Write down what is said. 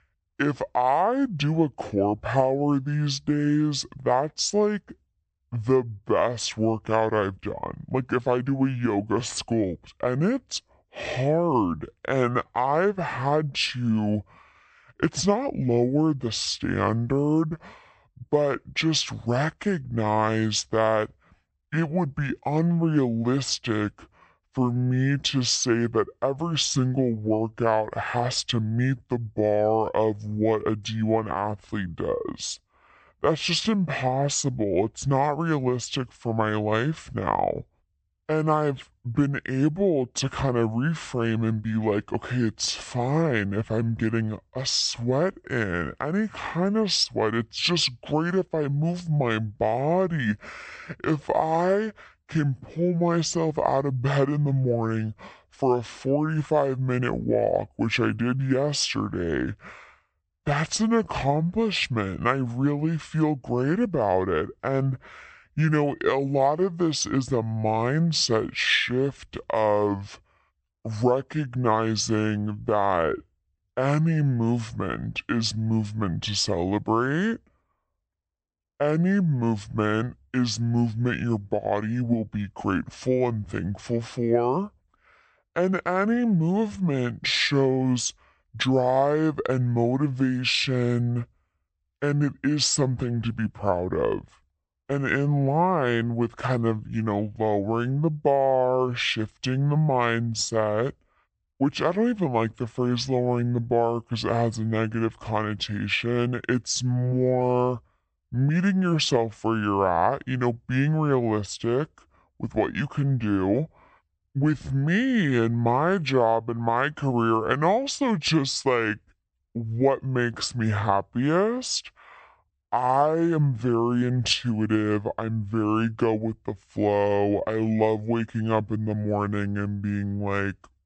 If I do a core power these days, that's like the best workout I've done. Like if I do a yoga sculpt and it's hard, and I've had to, it's not lower the standard, but just recognize that it would be unrealistic for me to say that every single workout has to meet the bar of what a D1 athlete does. That's just impossible. It's not realistic for my life now. And I've been able to kind of reframe and be like, okay, it's fine if I'm getting a sweat in, any kind of sweat. It's just great if I move my body. If I can pull myself out of bed in the morning for a 45 minute walk, which I did yesterday, that's an accomplishment. And I really feel great about it. And, you know, a lot of this is a mindset shift of recognizing that any movement is movement to celebrate, any movement is movement your body will be grateful and thankful for and any movement shows drive and motivation and it is something to be proud of and in line with kind of you know lowering the bar shifting the mindset which i don't even like the phrase lowering the bar because it has a negative connotation it's more meeting yourself where you're at you know being realistic with what you can do with me and my job and my career and also just like what makes me happiest I am very intuitive. I'm very good with the flow. I love waking up in the morning and being like,